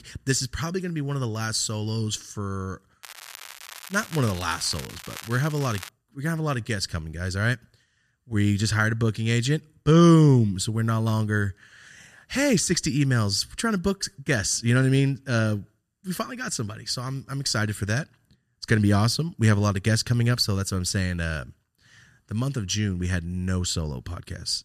This is probably gonna be one of the last solos for. Not one of the last solos, but we're have a lot of we're gonna have a lot of guests coming, guys. All right, we just hired a booking agent. Boom! So we're no longer, hey, sixty emails. We're trying to book guests. You know what I mean? Uh, we finally got somebody, so I'm I'm excited for that. It's gonna be awesome. We have a lot of guests coming up, so that's what I'm saying. Uh, the month of June, we had no solo podcasts,